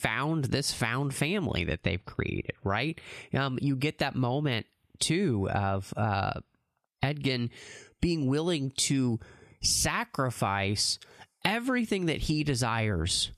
found this found family that they've created, right? Um, you get that moment too of uh, Edgin being willing to sacrifice everything that he desires,